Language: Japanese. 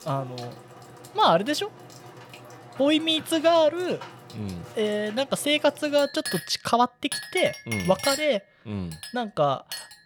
あのまああれでしょうんえー、なんか生活がちょっと変わってきて、うん、別れ、うん、なんか